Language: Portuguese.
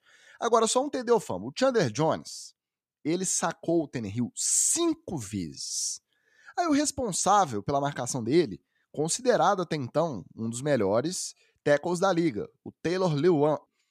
Agora só um Tedeo Fama, o Chandler Jones. Ele sacou o Tenner cinco vezes. Aí o responsável pela marcação dele, considerado até então um dos melhores, da liga, o Taylor Lewan